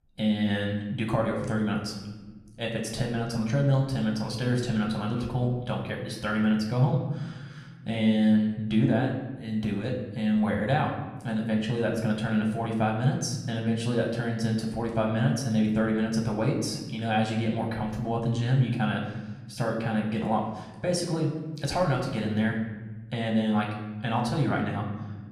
and do cardio for thirty minutes. If it's ten minutes on the treadmill, ten minutes on the stairs, ten minutes on the elliptical, don't care. Just thirty minutes go home. And do that and do it and wear it out. And eventually that's going to turn into 45 minutes. And eventually that turns into 45 minutes and maybe 30 minutes at the weights. You know, as you get more comfortable at the gym, you kind of start kind of getting a lot. Basically, it's hard enough to get in there. And then, like, and I'll tell you right now,